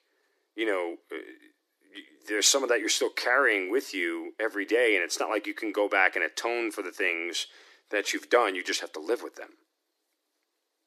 you know, there's some of that you're still carrying with you every day, and it's not like you can go back and atone for the things that you've done. You just have to live with them.